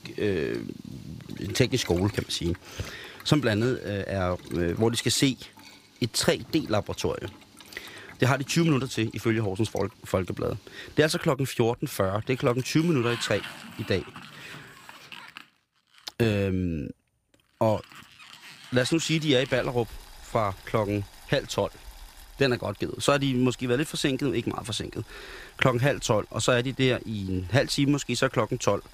øh, en teknisk skole kan man sige. Som blandt andet, øh, er øh, hvor de skal se et 3D laboratorium. Det har de 20 minutter til ifølge Horsens Folkeblad. Det er så altså klokken 14.40. Det er klokken 20 minutter i 3 i dag. Øhm, og lad os nu sige at de er i Ballerup fra klokken halv tolv. Den er godt givet. Så er de måske været lidt forsinket, men ikke meget forsinket. Klokken halv tolv, og så er de der i en halv time, måske så klokken tolv.